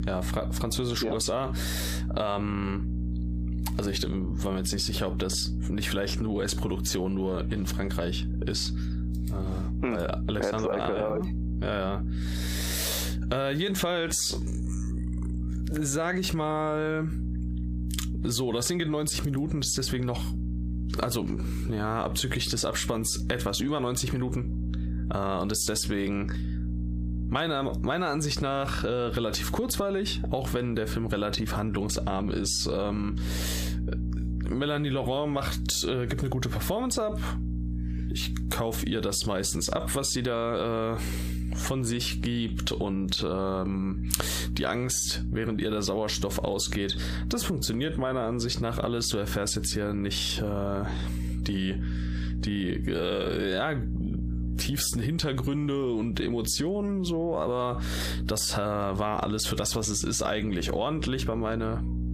Ja, Fra- Französisch-USA. Ja. Ähm, also ich war mir jetzt nicht sicher, ob das nicht vielleicht eine US-Produktion nur in Frankreich ist. Äh, hm. bei Alexander ayer. So erklär, ja. ja. Äh, jedenfalls. Sag ich mal, so, das sind in 90 Minuten, ist deswegen noch, also ja, abzüglich des Abspanns etwas über 90 Minuten äh, und ist deswegen meiner, meiner Ansicht nach äh, relativ kurzweilig, auch wenn der Film relativ handlungsarm ist. Ähm, Melanie Laurent macht äh, gibt eine gute Performance ab. Ich kaufe ihr das meistens ab, was sie da. Äh, von sich gibt und ähm, die Angst, während ihr der Sauerstoff ausgeht. Das funktioniert meiner Ansicht nach alles. du erfährst jetzt hier nicht äh, die die äh, ja, tiefsten Hintergründe und Emotionen so. Aber das äh, war alles für das, was es ist, eigentlich ordentlich. Bei meine